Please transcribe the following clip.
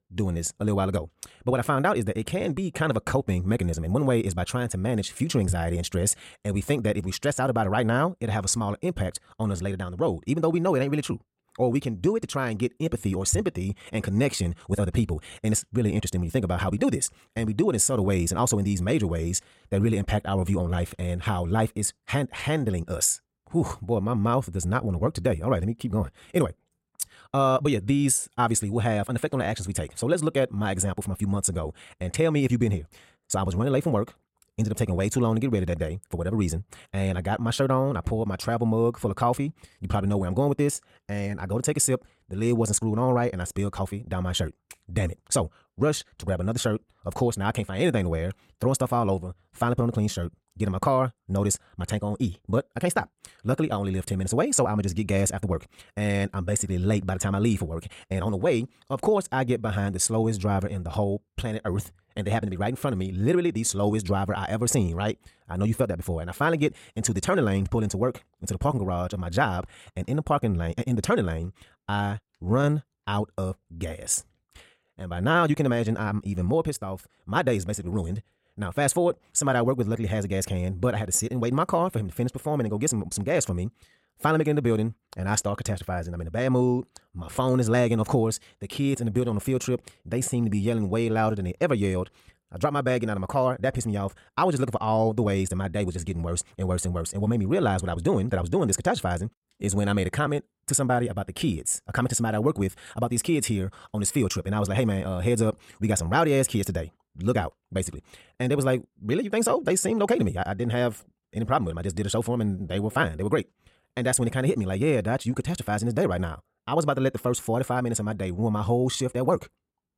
doing this a little while ago. But what I found out is that it can be kind of a coping mechanism. And one way is by trying to manage future anxiety and stress. And we think that if we stress out about it right now, it'll have a smaller impact on us later down the road, even though we know it ain't really true. Or we can do it to try and get empathy or sympathy and connection with other people. And it's really interesting when you think about how we do this. And we do it in subtle ways and also in these major ways that really impact our view on life and how life is hand- handling us. Whew, boy, my mouth does not want to work today. All right, let me keep going. Anyway. Uh, but yeah, these obviously will have an effect on the actions we take. So let's look at my example from a few months ago and tell me if you've been here. So I was running late from work, ended up taking way too long to get ready that day for whatever reason. And I got my shirt on, I pulled my travel mug full of coffee. You probably know where I'm going with this. And I go to take a sip. The lid wasn't screwed on right, and I spilled coffee down my shirt. Damn it. So, rush to grab another shirt of course now i can't find anything to wear throwing stuff all over finally put on a clean shirt get in my car notice my tank on e but i can't stop luckily i only live 10 minutes away so i'ma just get gas after work and i'm basically late by the time i leave for work and on the way of course i get behind the slowest driver in the whole planet earth and they happen to be right in front of me literally the slowest driver i ever seen right I know you felt that before, and I finally get into the turning lane to pull into work, into the parking garage of my job, and in the parking lane, in the turning lane, I run out of gas. And by now, you can imagine I'm even more pissed off. My day is basically ruined. Now, fast forward, somebody I work with luckily has a gas can, but I had to sit and wait in my car for him to finish performing and go get some, some gas for me. Finally, make it in the building. And I start catastrophizing. I'm in a bad mood. My phone is lagging. Of course, the kids in the building on a field trip, they seem to be yelling way louder than they ever yelled. I dropped my bag in out of my car. That pissed me off. I was just looking for all the ways that my day was just getting worse and worse and worse. And what made me realize what I was doing, that I was doing this catastrophizing is when I made a comment to somebody about the kids a comment to somebody i work with about these kids here on this field trip and i was like hey man uh heads up we got some rowdy ass kids today look out basically and they was like really you think so they seemed okay to me i, I didn't have any problem with them i just did a show for them and they were fine they were great and that's when it kind of hit me like yeah dot you catastrophizing this day right now i was about to let the first 45 minutes of my day ruin my whole shift at work